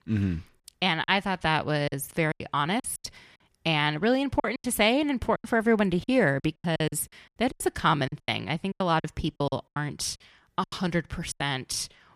Mm-hmm. And I thought that was very honest and really important to say, and important for everyone to hear because that is a common thing. I think a lot of people aren't hundred percent